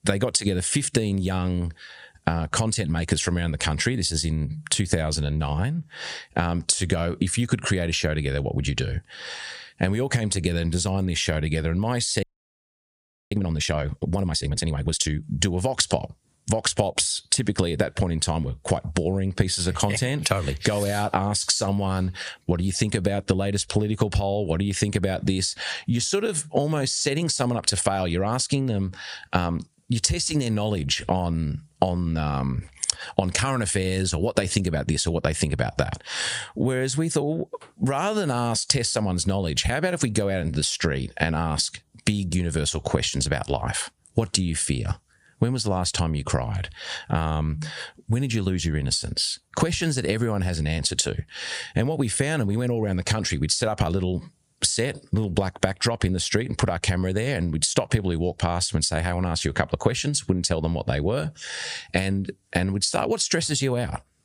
they got together 15 young uh, content makers from around the country. This is in 2009 um, to go, if you could create a show together, what would you do? And we all came together and designed this show together. And my segment on the show, one of my segments anyway, was to do a Vox Pop. Vox Pops typically at that point in time were quite boring pieces of content. Yeah, totally. Like, go out, ask someone. What do you think about the latest political poll? What do you think about this? You're sort of almost setting someone up to fail. You're asking them, um, you're testing their knowledge on on um, on current affairs or what they think about this or what they think about that. Whereas we thought rather than ask test someone's knowledge, how about if we go out into the street and ask big universal questions about life? What do you fear? When was the last time you cried? Um, when did you lose your innocence? Questions that everyone has an answer to. And what we found and we went all around the country. We'd set up our little set, little black backdrop in the street and put our camera there and we'd stop people who walk past them and say, "Hey, I want to ask you a couple of questions." Wouldn't tell them what they were and and we'd start, "What stresses you out?"